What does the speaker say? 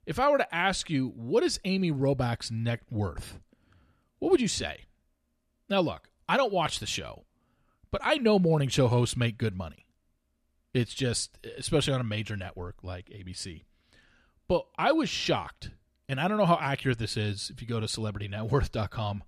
If I were to ask you, what is Amy Robach's net worth, what would you say? Now, look, I don't watch the show, but I know morning show hosts make good money. It's just, especially on a major network like ABC. But I was shocked, and I don't know how accurate this is. If you go to celebritynetworth.com,